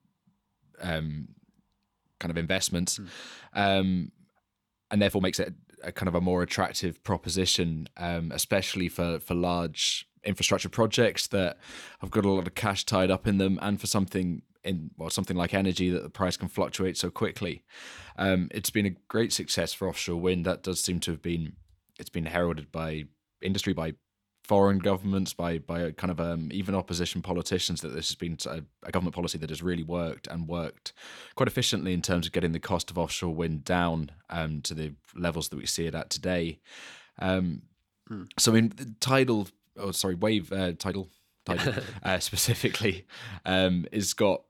Um, Kind of investments, um, and therefore makes it a, a kind of a more attractive proposition, um, especially for for large infrastructure projects that I've got a lot of cash tied up in them, and for something in well something like energy that the price can fluctuate so quickly. Um, it's been a great success for offshore wind. That does seem to have been it's been heralded by industry by. Foreign governments, by by a kind of um, even opposition politicians, that this has been a, a government policy that has really worked and worked quite efficiently in terms of getting the cost of offshore wind down um, to the levels that we see it at today. Um, so, I mean, tidal, oh, sorry, wave, uh, tidal, tidal, yeah. uh, specifically, um, is got.